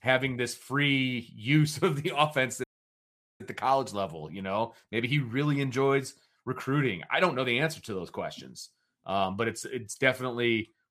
having this free use of the offense at the college level. You know, maybe he really enjoys recruiting. I don't know the answer to those questions, um, but it's it's definitely